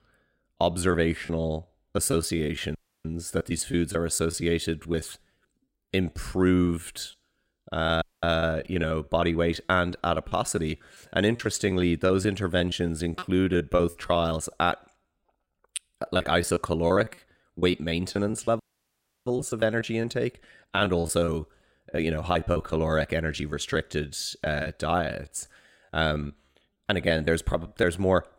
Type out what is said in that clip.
observational, associations that these foods are associated with improved uh you know body weight and adiposity and interestingly those interventions included both trials at, at like isocaloric weight maintenance levels of energy intake and also uh, you know hypocaloric energy restricted uh, diets um and again, there's probably there's more